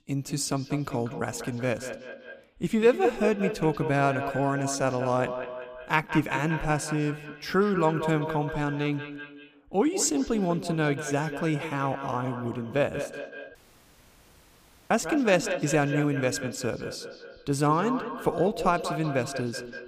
into something called Rask Invest. If you've ever heard me talk about a core and a satellite, active and passive, true long term compounding, or you simply want to know exactly how I would invest, Rask Invest is our new investment service designed for all types of investors